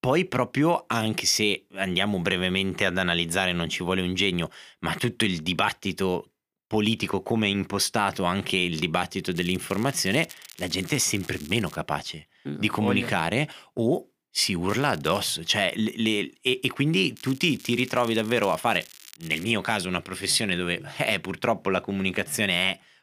poi proprio Anche se andiamo brevemente ad analizzare Non ci vuole un genio Ma tutto il dibattito Politico come è impostato anche il dibattito dell'informazione, la gente è sempre meno capace non di voglio. comunicare o si urla addosso. Cioè, le, le, e, e quindi tu ti, ti ritrovi davvero a fare, nel mio caso, una professione dove eh, purtroppo la comunicazione è